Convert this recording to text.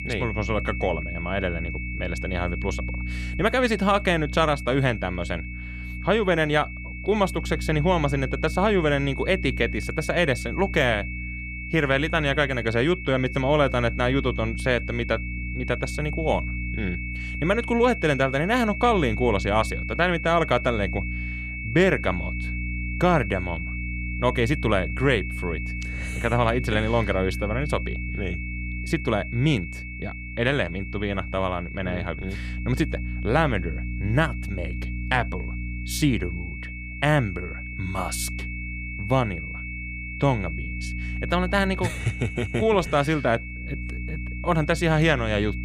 niin. Sitten mulla voisi olla vaikka kolme ja mä edelleen niin kuin, mielestäni niin ihan hyvin plussapuolella. Niin mä kävin sitten nyt sarasta yhden tämmöisen hajuveden ja kummastuksekseni huomasin, että tässä hajuveden niin etiketissä tässä edessä lukee hirveän litania ja kaiken juttuja, mitä mä oletan, että nämä jutut on se, että mitä, mitä tässä niin on. Hmm. Niin mä nyt kun luettelen tältä, niin nämähän on kalliin kuulosia asioita. Tämä mitä alkaa tälleen kuin Bergamot, Cardamom, No, okei, sitten tulee grapefruit, mikä tavallaan itselleni lonkera niin sopii. Sitten tulee mint ja edelleen minttuviina tavallaan menee niin, ihan hyvin. Niin. No, mutta sitten lavender, nutmeg, apple, cedarwood, amber, musk, vanilla, tonga beans. Että tavallaan tähän niinku, kuulostaa siltä, että, että, että onhan tässä ihan hienoja